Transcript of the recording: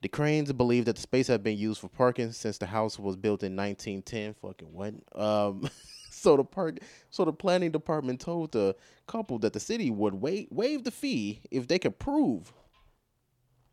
the Cranes believe that the space had been used for parking since the house was built in 1910. Fucking what? Um So the park so the planning department told the couple that the city would wait waive the fee if they could prove